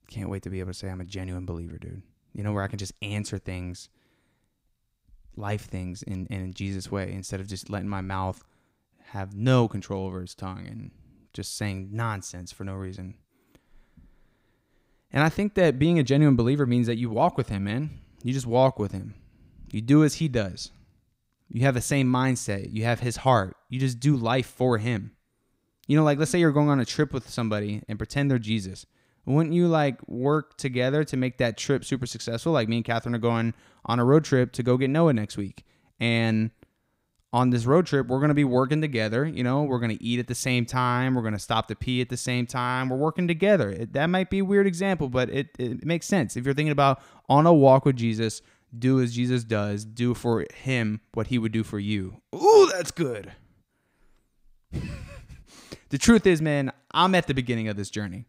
Can't wait to be able to say I'm a genuine believer, dude. You know, where I can just answer things life things in in jesus way instead of just letting my mouth have no control over his tongue and just saying nonsense for no reason and i think that being a genuine believer means that you walk with him man you just walk with him you do as he does you have the same mindset you have his heart you just do life for him you know like let's say you're going on a trip with somebody and pretend they're jesus wouldn't you like work together to make that trip super successful? Like, me and Catherine are going on a road trip to go get Noah next week. And on this road trip, we're going to be working together. You know, we're going to eat at the same time. We're going to stop to pee at the same time. We're working together. It, that might be a weird example, but it, it makes sense. If you're thinking about on a walk with Jesus, do as Jesus does, do for him what he would do for you. Oh, that's good. the truth is, man, I'm at the beginning of this journey